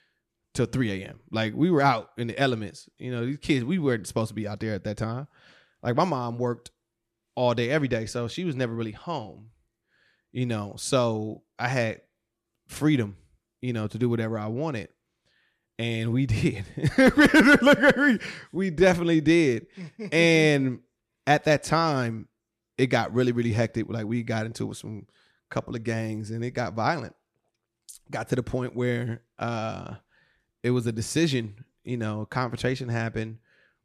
till 3 a.m. Like we were out in the elements. You know, these kids, we weren't supposed to be out there at that time. Like my mom worked all day, every day, so she was never really home. You know, so I had freedom, you know, to do whatever I wanted and we did we definitely did and at that time it got really really hectic like we got into it with some couple of gangs and it got violent got to the point where uh, it was a decision you know a confrontation happened